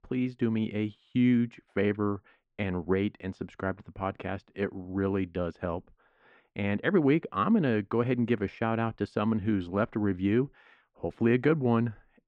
please do me a huge favor and rate and subscribe to the podcast. It really does help. And every week, I'm gonna go ahead and give a shout out to someone who's left a review, hopefully, a good one.